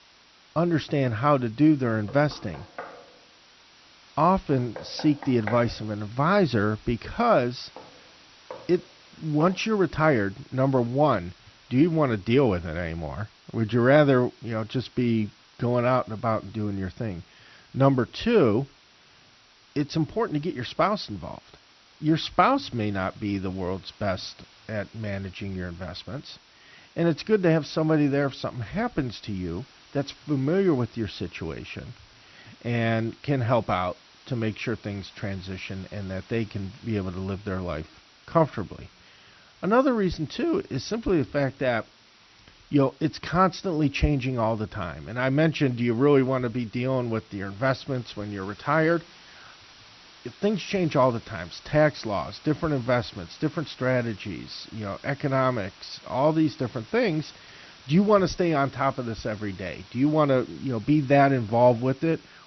understand how to do their investing often seek the advice of an advisor because it, once you're retired, number one, do you want to deal with it anymore? would you rather, you know, just be going out and about and doing your thing. Number 2, it's important to get your spouse involved. Your spouse may not be the world's best at managing your investments, and it's good to have somebody there if something happens to you that's familiar with your situation and can help out to make sure things transition and that they can be able to live their life comfortably. Another reason too is simply the fact that you know, it's constantly changing all the time. And I mentioned, do you really want to be dealing with your investments when you're retired? If things change all the time tax laws, different investments, different strategies, you know, economics, all these different things. Do you want to stay on top of this every day? Do you want to, you know, be that involved with it?